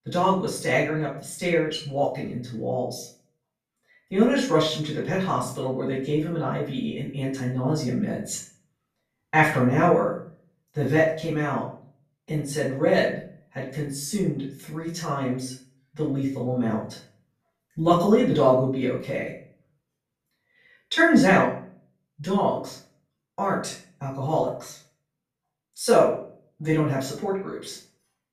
The dog was staggering up the stairs, walking into walls. The owners rushed him to the pet hospital where they gave him an IV and anti nausea meds. After an hour, the vet came out and said Red had consumed three times the lethal amount. Luckily, the dog would be okay. Turns out, dogs aren't alcoholics. So, they don't have support groups.